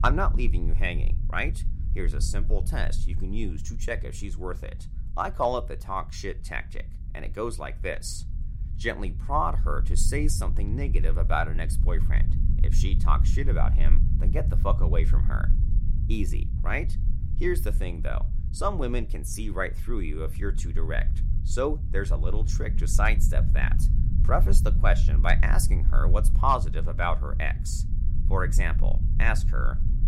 I'm not leaving you hanging, right? Here's a simple test you can use to check if she's worth it. I call it the talk shit tactic, and it goes like this. Gently prod her to say something negative about her ex boyfriend. If she talks shit about him, then get the fuck away from her. Easy, right? Here's the thing though. Some women can see right through you if you're too direct. So, there's a little trick to sidestep that. Preface the question by asking her what's positive about her ex. For example, ask her,